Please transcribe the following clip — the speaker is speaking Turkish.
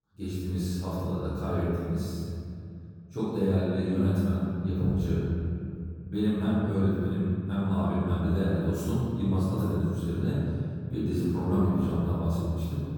Geçtiğimiz haftalarda kaybettiğimiz çok değerli yönetmen, yapımcı, benim hem öğretmenim, hem abim, hem de değerli dostum Yılmaz Atadeniz üzerine bir dizi program yapacağımdan bahsetmiştim.